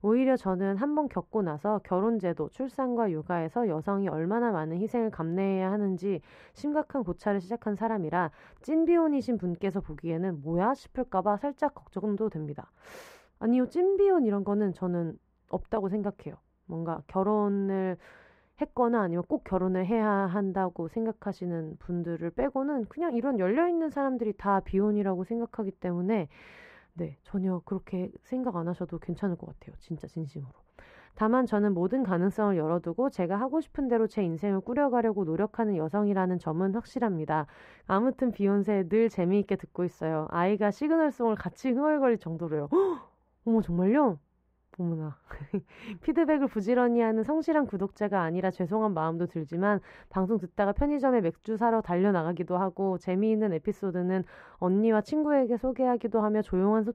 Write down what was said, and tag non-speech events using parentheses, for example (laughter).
오히려 저는 한번 겪고 나서 결혼제도, 출산과 육아에서 여성이 얼마나 많은 희생을 감내해야 하는지 심각한 고찰을 시작한 사람이라 찐비혼이신 분께서 보기에는 뭐야 싶을까봐 살짝 걱정도 됩니다. 아니요, 찐비혼 이런 거는 저는 없다고 생각해요. 뭔가 결혼을... 했거나 아니면 꼭 결혼을 해야 한다고 생각하시는 분들을 빼고는 그냥 이런 열려 있는 사람들이 다 비혼이라고 생각하기 때문에 네 전혀 그렇게 생각 안 하셔도 괜찮을 것 같아요 진짜 진심으로. 다만 저는 모든 가능성을 열어두고 제가 하고 싶은 대로 제 인생을 꾸려가려고 노력하는 여성이라는 점은 확실합니다. 아무튼 비혼세늘 재미있게 듣고 있어요. 아이가 시그널송을 같이 흥얼거릴 정도로요. 허! 어머 정말요? (laughs) 피드백을 부지런히 하는 성실한 구독자가 아니라 죄송한 마음도 들지만 방송 듣다가 편의점에 맥주 사러 달려나가기도 하고 재미있는 에피소드는 언니와 친구에게 소개하기도 하며 조용한